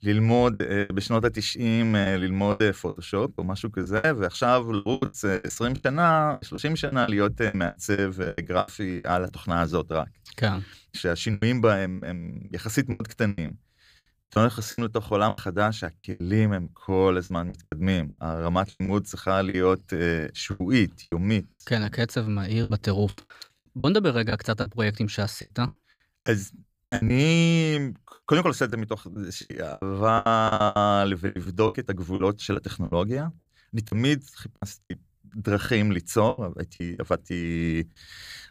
ללמוד בשנות ה-90, ללמוד פוטושופ או משהו כזה ועכשיו לרוץ 20 שנה 30 שנה להיות מעצב גרפי על התוכנה הזאת רק. כן. שהשינויים בה הם יחסית מאוד קטנים. פתאום נכנסים לתוך עולם חדש שהכלים הם כל הזמן מתקדמים. הרמת לימוד צריכה להיות אה, שבועית, יומית. כן, הקצב מהיר בטירוף. בוא נדבר רגע קצת על פרויקטים שעשית. אז אני קודם כל עושה את זה מתוך איזושהי אהבה ולבדוק את הגבולות של הטכנולוגיה. אני תמיד חיפשתי... דרכים ליצור הייתי עבדתי